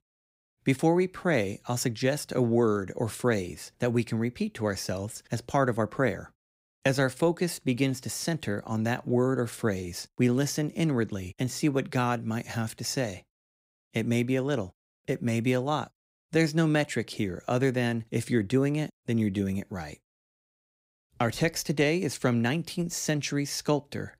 Before we pray, I'll suggest a word or phrase that we can repeat to ourselves as part of our prayer. As our focus begins to center on that word or phrase, we listen inwardly and see what God might have to say. It may be a little, it may be a lot. There's no metric here other than if you're doing it, then you're doing it right. Our text today is from 19th century sculptor